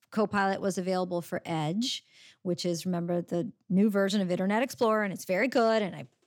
Copilot was available for Edge, which is remember the new version of Internet Explorer, and it's very good. And I